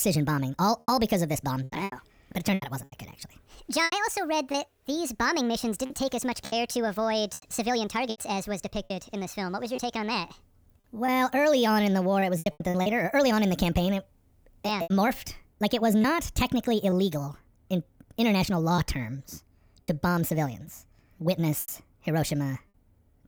bombing all all because of this bomb. Site. Wow. But it turned out it wasn't that good actually. John, I also read that these bombing missions didn't take as much care to avoid civilian targets as was depicted in this film. What was your take on that? Well, early on in the war it was different than later or early on in the campaign it, yeah. it, it morphed like it was not technically illegal in international law terms to bomb civilians. Witness Hiroshima